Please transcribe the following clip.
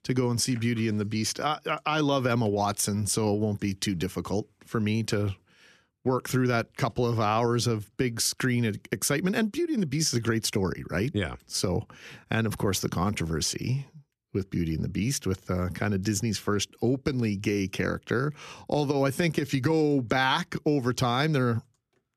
to go and see Beauty and the Beast. I, I love Emma Watson, so it won't be too difficult for me to work through that couple of hours of big screen excitement. And Beauty and the Beast is a great story, right? Yeah. So, and of course, the controversy. With Beauty and the Beast, with uh, kind of Disney's first openly gay character. Although I think if you go back over time, there are,